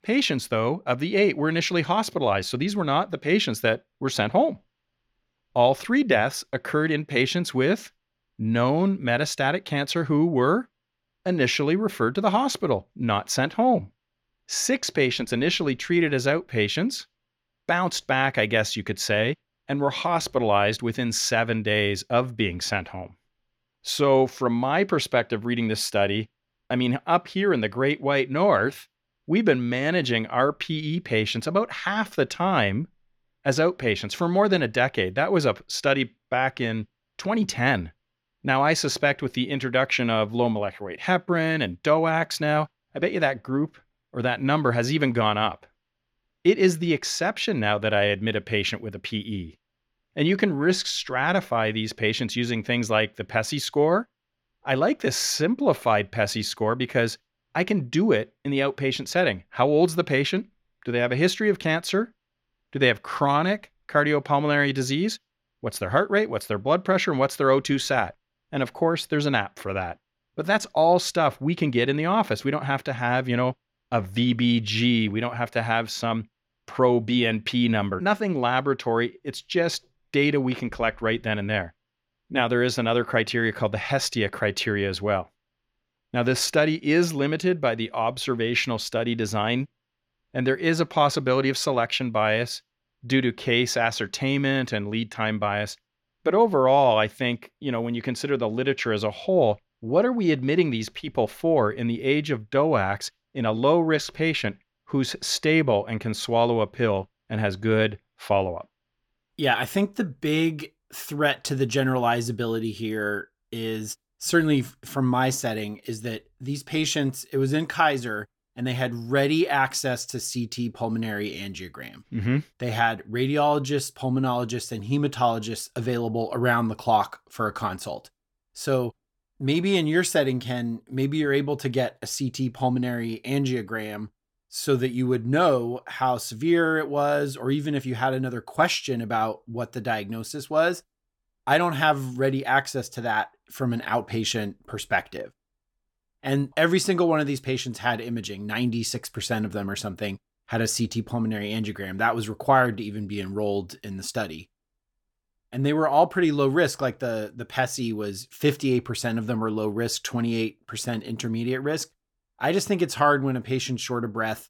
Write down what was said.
patients, though, of the eight, were initially hospitalized. So, these were not the patients that were sent home. All three deaths occurred in patients with known metastatic cancer who were initially referred to the hospital, not sent home. Six patients initially treated as outpatients bounced back I guess you could say and were hospitalized within 7 days of being sent home so from my perspective reading this study i mean up here in the great white north we've been managing rpe patients about half the time as outpatients for more than a decade that was a study back in 2010 now i suspect with the introduction of low molecular weight heparin and doax now i bet you that group or that number has even gone up It is the exception now that I admit a patient with a PE. And you can risk stratify these patients using things like the PESI score. I like this simplified PESI score because I can do it in the outpatient setting. How old's the patient? Do they have a history of cancer? Do they have chronic cardiopulmonary disease? What's their heart rate? What's their blood pressure? And what's their O2 sat? And of course, there's an app for that. But that's all stuff we can get in the office. We don't have to have, you know, a VBG. We don't have to have some. Pro BNP number. Nothing laboratory, it's just data we can collect right then and there. Now, there is another criteria called the Hestia criteria as well. Now, this study is limited by the observational study design, and there is a possibility of selection bias due to case ascertainment and lead time bias. But overall, I think, you know, when you consider the literature as a whole, what are we admitting these people for in the age of DOAX in a low risk patient? who's stable and can swallow a pill and has good follow-up yeah i think the big threat to the generalizability here is certainly from my setting is that these patients it was in kaiser and they had ready access to ct pulmonary angiogram mm-hmm. they had radiologists pulmonologists and hematologists available around the clock for a consult so maybe in your setting ken maybe you're able to get a ct pulmonary angiogram so, that you would know how severe it was, or even if you had another question about what the diagnosis was. I don't have ready access to that from an outpatient perspective. And every single one of these patients had imaging 96% of them or something had a CT pulmonary angiogram that was required to even be enrolled in the study. And they were all pretty low risk, like the, the PESI was 58% of them were low risk, 28% intermediate risk. I just think it's hard when a patient's short of breath,